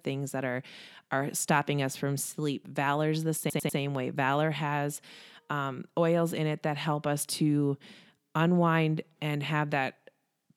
things that are, are stopping us from sleep. Valor's the same way. Valor has um, oils in it that help us to unwind and have that